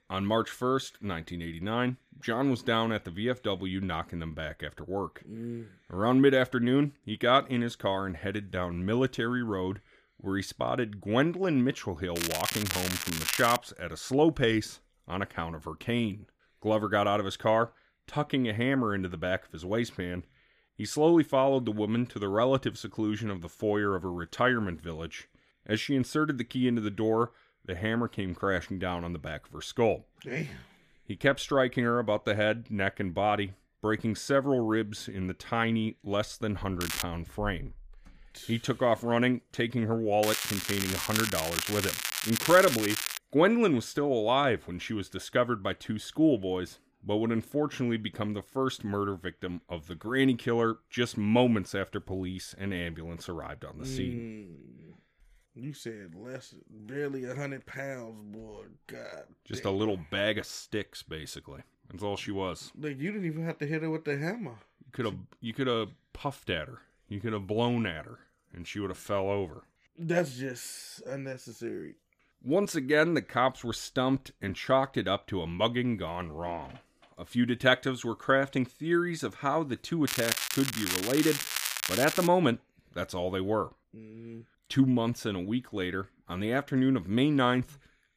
On March 1st, 1989, John was down at the VFW knocking them back after work. Mm. Around mid-afternoon, he got in his car and headed down Military Road, where he spotted Gwendolyn Mitchell-Hill walking home from the shops at a slow pace on account of her cane. Glover got out of his car... Tucking a hammer into the back of his waistband, he slowly followed the woman to the relative seclusion of the foyer of a retirement village. As she inserted the key into the door, the hammer came crashing down on the back of her skull. Damn. He kept striking her about the head, neck, and body, breaking several ribs in the tiny, less than hundred pound frame. He took off running, taking her wallet containing a hundred dollars with him. Incredibly, Gwendolyn was still alive when she was discovered by two schoolboys but would unfortunately become the first murder victim of the granny killer just moments after police and ambulance arrived on the scene. Mm, you said less barely a hundred pounds boy god just dang. a little bag of sticks basically that's all she was but you didn't even have to hit her with the hammer you could have you puffed at her you could have blown at her and she would have fell over that's just unnecessary. once again the cops were stumped and chalked it up to a mugging gone wrong. A few detectives were crafting theories of how the two attacks could be related, but at the moment, that's all they were. Mm. Two months and a week later, on the afternoon of May 9th,